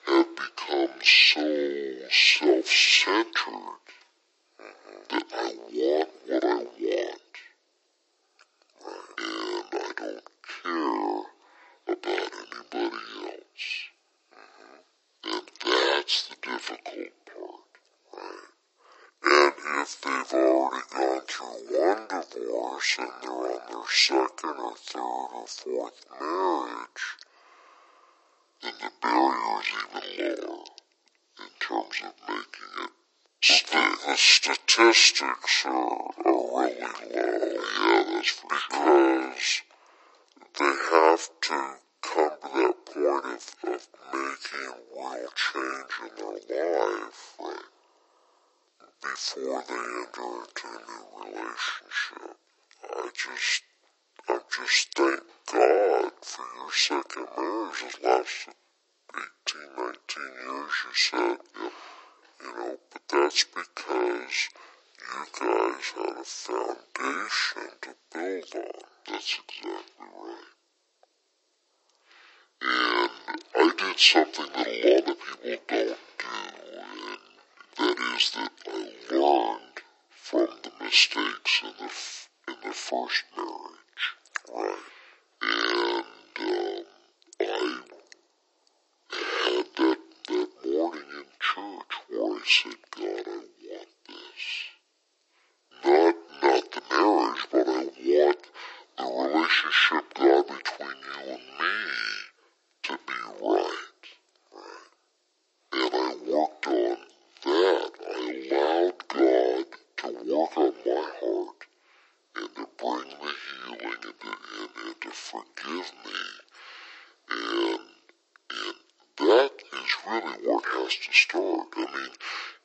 have become so self centered mm-hmm. that I want what I want. Right. And I don't care about anybody else. Mm-hmm. And that's the difficult part. Right. And if they've already gone through one divorce and they're on their second or third or fourth marriage, then the barrier is even lower in terms of making it. The, the statistics are, are really low. Yeah, that's for because sure. Because they have to come to that point of of making real change in their life, right. Before they enter into a new relationship, I just I'm just thank God for your second marriage. It lasted 18, 19 years. You said, yep. You know, but that's because you guys had a foundation to build on. That's exactly right. And I did something that a lot of people don't do, and that is that I learned. From the mistakes in the in the first marriage, right? And um, I had that that morning in church where I said, "God, I want this, not not the marriage, but I want the relationship, God, between you and me, to be right." Right. And I worked on that. I allowed God to work on my heart and to bring the healing and to and, and to forgive me, and and that is really where it has to start. I mean,